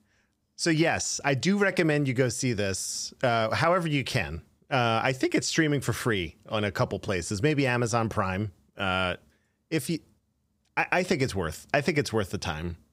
So yes, I do recommend you go see this. Uh, however, you can. Uh, I think it's streaming for free on a couple places. Maybe Amazon Prime. Uh, if you. I think it's worth. I think it's worth the time,